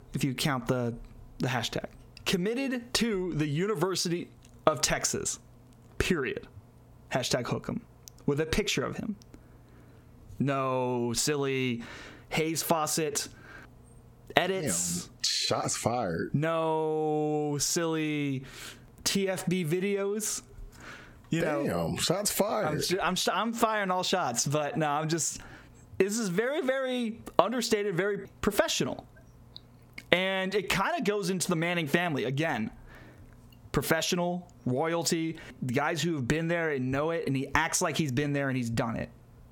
if you count the the hashtag Committed to the University of Texas, period. Hashtag hook him with a picture of him. No silly Hayes Fawcett edits. Damn, shots fired. No silly TFB videos. You Damn, know, shots fired. I'm, I'm, I'm firing all shots, but no, I'm just, this is very, very understated, very professional. And it kind of goes into the Manning family again, professional royalty guys who have been there and know it. And he acts like he's been there and he's done it.